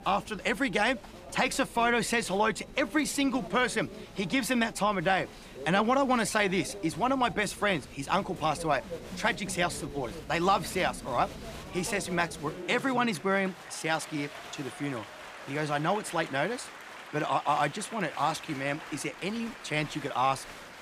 after every game, takes a photo, says hello to every single person. He gives them that time of day. And I, what I want to say this is: one of my best friends, his uncle passed away. Tragic South supporters, they love South, all right. He says to him, Max, "Where everyone is wearing South gear to the funeral?" He goes, "I know it's late notice." But I, I just want to ask you, ma'am, is there any chance you could ask